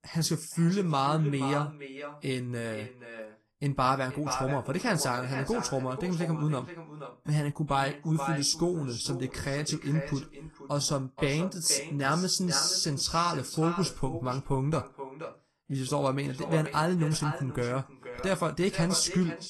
han skal fylde meget mere end... Øh, end bare at være en god trommer. For det kan han sige, han er en god trommer, det kan man sikkert komme udenom. Men han kunne bare ikke udfylde skoene som det kreative input, og som bandets nærmest centrale fokuspunkt mange punkter. Hvis jeg så hvad jeg mener, det vil han aldrig nogensinde kunne gøre. Så derfor det er ikke hans skyld,